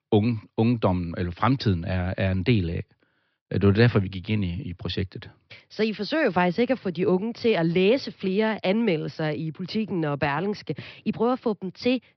øh, ungdommen eller fremtiden er, er en del af. Det var derfor, vi gik ind i, i projektet. Så I forsøger jo faktisk ikke at få de unge til at læse flere anmeldelser i politikken og Berlingske. I prøver at få dem til